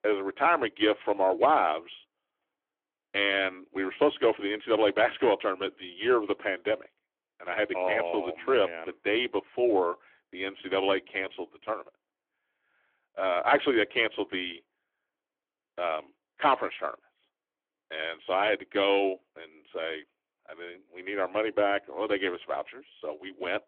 as a retirement gift from our wives, and we were supposed to go for the NCAA basketball tournament the year of the pandemic. And I had to cancel oh, the trip man. the day before the NCAA canceled the tournament. Uh, actually, they canceled the um, conference tournaments. And so I had to go and say, I mean, We need our money back. Well, they gave us vouchers. So we went,